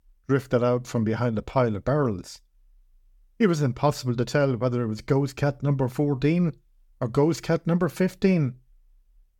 drifted out from behind a pile of barrels. It was impossible to tell whether it was ghost cat number fourteen or ghost cat number fifteen,